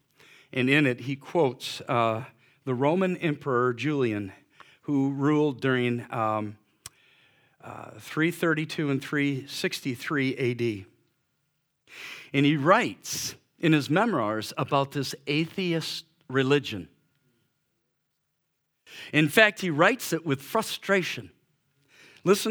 and in it he quotes uh, the Roman Emperor Julian, who ruled during um, uh, 332 and 363 AD. And he writes in his memoirs about this atheist religion. In fact, he writes it with frustration.